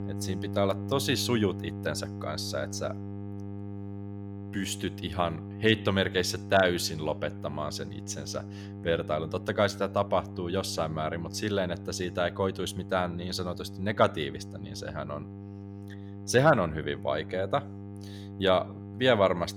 Että siinä pitää olla tosi sujut itsensä kanssa. että sä pystyt ihan heittomerkeissä täysin lopettamaan sen itsensä vertailun. Totta kai sitä tapahtuu jossain määrin, mutta silleen, että siitä ei koituisi mitään niin sanotusti negatiivista, niin sehän on, sehän on, hyvin vaikeata Ja vie